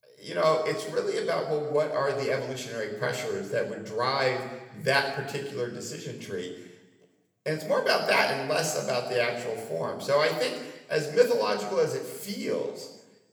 You know, it's really about well, what are the evolutionary pressures that would drive that particular decision tree? And it's more about that and less about the actual form. So I think, as mythological as it feels,